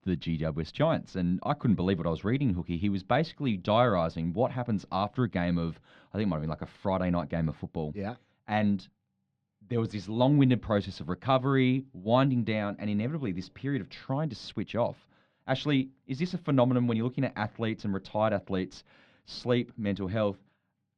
the GWS Giants, and I couldn't believe what I was reading. Hookie, he was basically diarising what happens after a game of, I think it might have been like a Friday night game of football. Yeah. And there was this long winded process of recovery, winding down, and inevitably this period of trying to switch off. Actually, is this a phenomenon when you're looking at athletes and retired athletes' sleep, mental health?